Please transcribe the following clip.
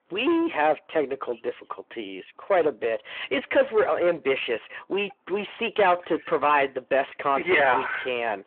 we have technical difficulties quite a bit it's cuz we're ambitious we we seek out to provide the best content yeah. we can